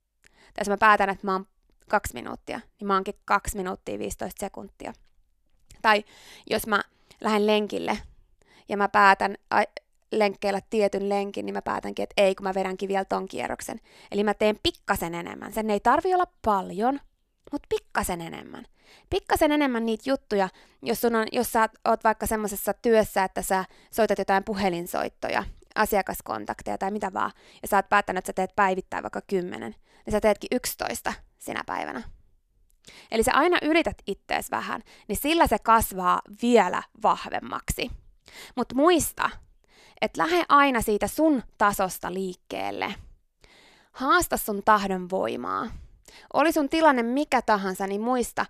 Tai jos mä päätän, että mä oon kaksi minuuttia, niin mä oonkin 2 minuuttia 15 sekuntia. Tai jos mä lähden lenkille ja mä päätän lenkkeellä tietyn lenkin, niin mä päätänkin, että ei, kun mä vedänkin vielä ton kierroksen. Eli mä teen pikkasen enemmän. Sen ei tarvi olla paljon, mutta pikkasen enemmän pikkasen enemmän niitä juttuja, jos, sun on, jos sä oot vaikka semmosessa työssä, että sä soitat jotain puhelinsoittoja, asiakaskontakteja tai mitä vaan, ja sä oot päättänyt, että sä teet päivittäin vaikka kymmenen, niin sä teetkin yksitoista sinä päivänä. Eli sä aina yrität ittees vähän, niin sillä se kasvaa vielä vahvemmaksi. Mutta muista, että lähde aina siitä sun tasosta liikkeelle. Haasta sun tahdon voimaa. Oli sun tilanne mikä tahansa, niin muista,